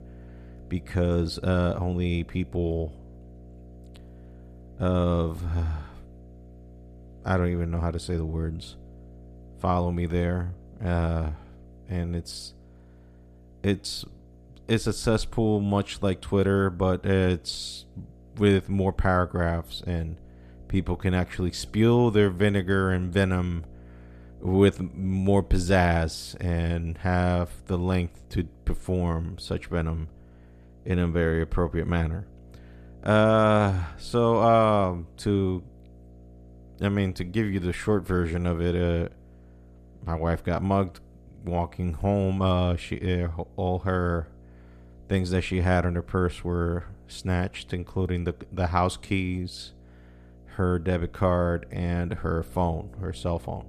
because uh, only people of i don't even know how to say the words follow me there uh, and it's it's it's a cesspool much like twitter but it's with more paragraphs and people can actually spew their vinegar and venom with more pizzazz and have the length to perform such venom in a very appropriate manner uh, so um, to, I mean, to give you the short version of it, uh, my wife got mugged walking home. Uh, she uh, all her things that she had in her purse were snatched, including the the house keys, her debit card, and her phone, her cell